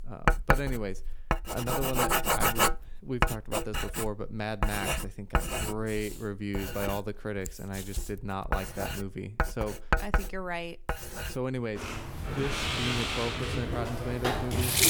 but anyways... Another one that I we've talked about this before but Mad Max I think got great reviews by all the critics and I just did not like that movie. So I think you're right. So anyways, this being a 12% Rotten Tomatoes movie,